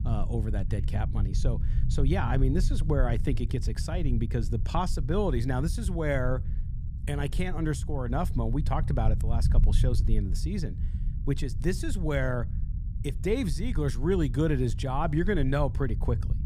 over that dead cap money. So so yeah, I mean, this is where I think it gets exciting because the possibilities, now this is where, and I can't underscore enough, Mo. We talked about it the last couple of shows at the end of the season, which is this is where if Dave Ziegler's really good at his job, you're gonna know pretty quickly,